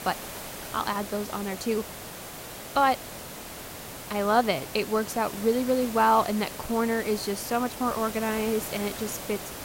but I'll add those on there too but I love it it works out really really well and that corner is just so much more organized and it just fits